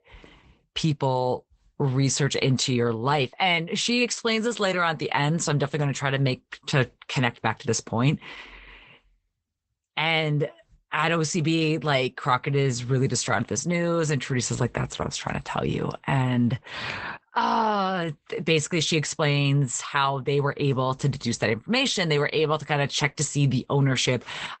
people? research into your life. And she explains this later on at the end. So I'm definitely going to try to make to connect back to this point. And at OCB, like Crockett is really distraught at this news. And Trudy says, like, that's what I was trying to tell you. And Uh, basically she explains how they were able to deduce that information. They were able to kind of check to see the ownership.